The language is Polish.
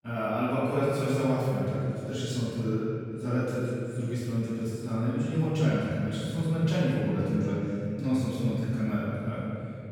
albo akurat coś załatwiam, tak? No to też są te zalety z drugiej strony tej pracy zdalnej. Ludzie nie włączają te kamery, często są zmęczeni w ogóle tym, że non są na tych kamerach, tak?